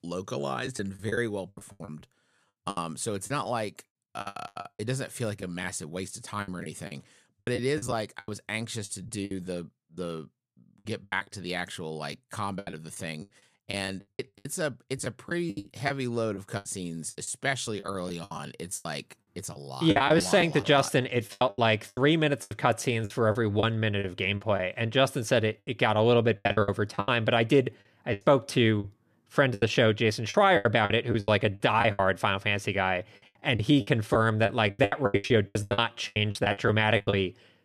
localized and very well performed. Um, so it's not like uh, it doesn't feel like a massive waste of time or anything. But it is like I was anxious to do the the get back to the actual like combat of the thing. And it it's a it's a pretty heavy load of cutscenes, especially early on. It's like it's a lot Yeah, I was lot, saying lot, to Justin lot, it felt like three minutes of cutscenes for every one minute of gameplay. And Justin said it, it got a little bit better over time, but I did I spoke to friend of the show, Jason Schreier, about it, who's like a diehard Final Fantasy guy, and he confirmed that like that ratio does not change that dramatically.